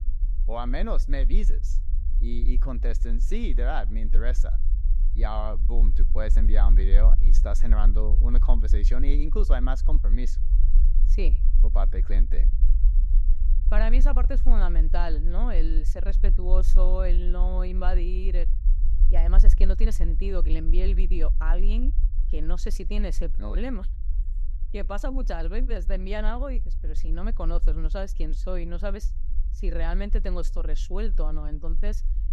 o a menos me avisas y, y contesten sí, de verdad, me interesa y ahora boom, tú puedes enviar un video y estás generando una conversación y incluso hay más compromiso, sí, por parte del cliente. Para mí esa parte es fundamental, ¿no? El ser respetuoso, el no invadir el... y además es que no tiene sentido que le envíe el video a alguien que no sé si tiene ese problema. No que pasa muchas veces, te envían algo y dices pero si no me conoces, no sabes quién soy, no sabes si realmente tengo esto resuelto o no, entonces